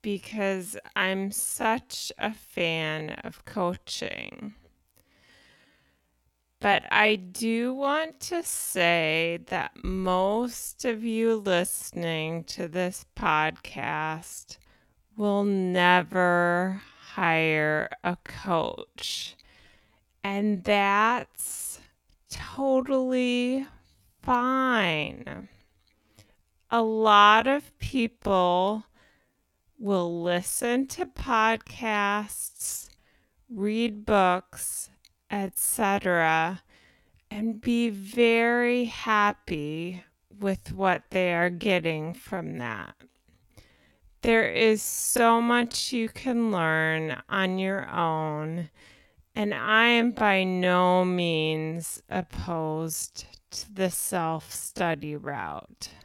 because I'm such a fan of coaching but i do want to say that most of you listening to this podcast will never hire a coach and that's totally fine a lot of people will listen to podcasts read books etc and be very happy with what they are getting from that there is so much you can learn on your own and i am by no means opposed to the self-study route